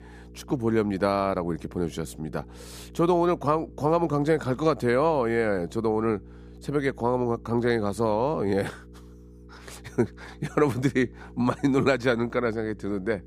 축구 보려 합니다. 라고 이렇게 보내주셨습니다. 저도 오늘 광, 화문광장에갈것 같아요. 예. 저도 오늘 새벽에 광화문 광장에 가서, 예. 여러분들이 많이 놀라지 않을까라는 생각이 드는데